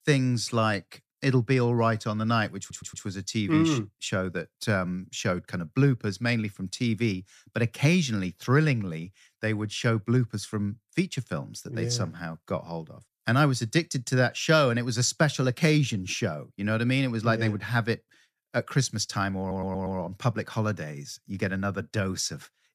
things like It'll Be All Right on the Night, which was a TV mm. sh- show that um, showed kind of bloopers, mainly from TV, but occasionally, thrillingly, they would show bloopers from feature films that they yeah. somehow got hold of. And I was addicted to that show and it was a special occasion show. You know what I mean? It was like yeah. they would have it at Christmas time or on public holidays. You get another dose of